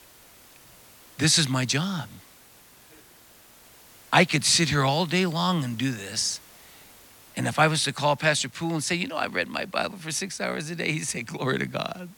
this is my job. I could sit here all day long and do this. And if I was to call Pastor Poole and say, you know, I've read my Bible for six hours a day, he'd say, glory to God.